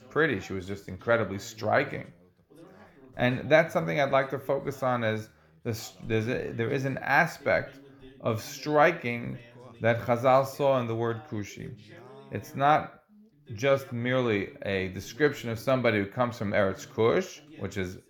pretty; she was just incredibly striking. And that's something I'd like to focus on. Is this there is an aspect. Of striking that Chazal saw in the word kushi. it's not just merely a description of somebody who comes from Eretz Cush, which is